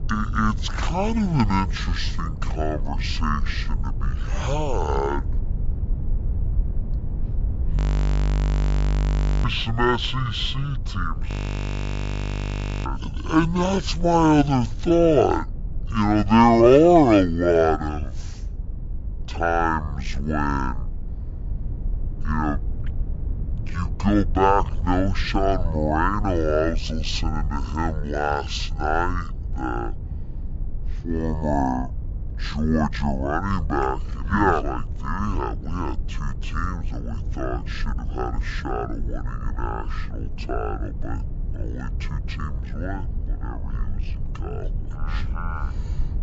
it's kind of an interesting conversation to be had probably that, some SEC teams Well, and that's my other thought. You know, there are a lot of times when, you know, you go back. No, Sean Moreno. I was listening to him last night, the former Georgia running back, and yeah. he's like, "We he had we had two teams that we thought should have had a shot at winning a national title, but only two teams went." Whenever he was in college, mm-hmm.